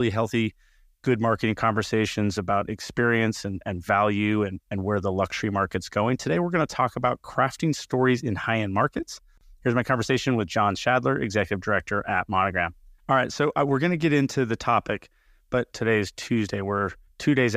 healthy good marketing conversations about experience and, and value and, and where the luxury market's going today we're going to talk about crafting stories in high-end markets here's my conversation with john shadler executive director at monogram all right so we're going to get into the topic but today's tuesday we're two days